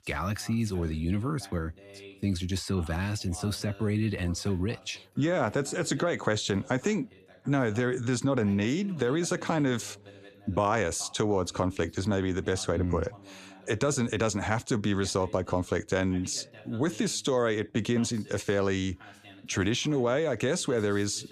galaxies or the universe where things are just so vast and so separated and so rich yeah that's that's a great question i think no there there's not a need there is a kind of bias towards conflict is maybe the best way mm. to put it it doesn't it doesn't have to be resolved by conflict and with this story it begins in a fairly traditional way i guess where there is